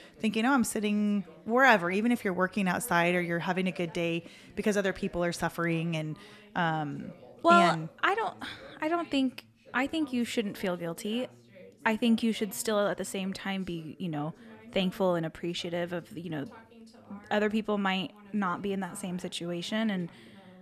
thinking, oh, I'm sitting Wherever, even if you're working outside or you're having a good day because other people are suffering. And, um, well, and- I don't, I don't think, I think you shouldn't feel guilty. I think you should still at the same time be, you know, thankful and appreciative of, you know, other people might not be in that same situation. And,